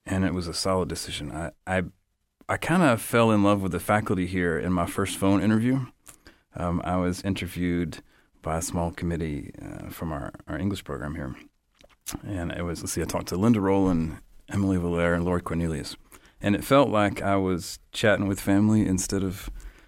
and it was a solid decision. I, I, I kind of fell in love with the faculty here in my first phone interview. Um, I was interviewed by a small committee uh, from our, our English program here. And it was, let's see, I talked to Linda Rowland, Emily Valerie, and Lori Cornelius. And it felt like I was chatting with family instead of